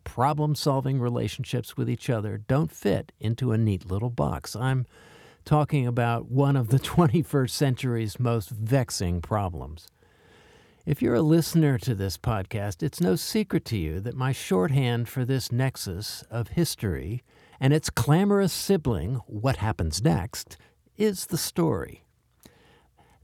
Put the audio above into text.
problem solving relationships with each other, don't fit into a neat little box. I'm talking about one of the 21st century's most vexing problems. If you're a listener to this podcast, it's no secret to you that my shorthand for this nexus of history and its clamorous sibling, what happens next, is the story.